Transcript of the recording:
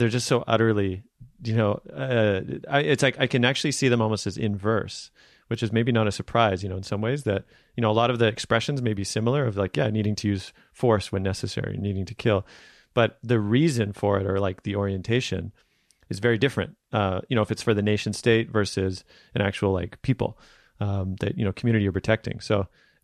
just so utterly, you know, uh, I, it's like I can actually see them almost as inverse. Which is maybe not a surprise, you know. In some ways, that you know, a lot of the expressions may be similar, of like, yeah, needing to use force when necessary, needing to kill, but the reason for it or like the orientation is very different. Uh, You know, if it's for the nation state versus an actual like people um, that you know community you're protecting. So,